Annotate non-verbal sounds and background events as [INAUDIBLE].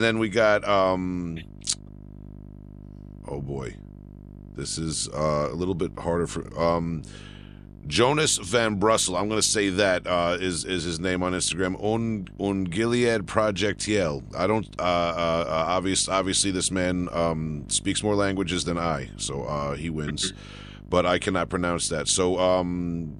then we got um oh boy this is uh a little bit harder for um Jonas van Brussel, I'm going to say that uh, is, is his name on Instagram. On Gilead Projectiel. I don't, Uh. uh obvious, obviously this man um, speaks more languages than I, so uh, he wins. [LAUGHS] but I cannot pronounce that. So, um,